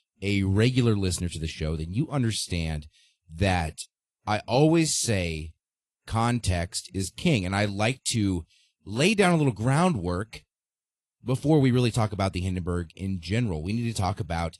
a regular listener to the show, then you understand that I always say context is king. And I like to lay down a little groundwork before we really talk about the Hindenburg in general. We need to talk about.